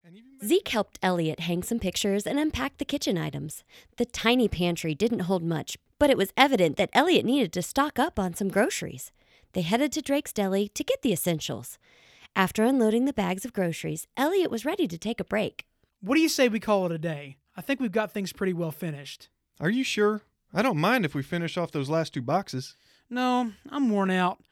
and even Zeke made- helped Elliot hang some pictures and unpack the kitchen items. The tiny pantry didn't hold much, but it was evident that Elliot needed to stock up on some groceries. They headed to Drake's deli to get the essentials. After unloading the bags of groceries, Elliot was ready to take a break. What do you say we call it a day? I think we've got things pretty well finished. Are you sure? I don't mind if we finish off those last two boxes. No, I'm worn out.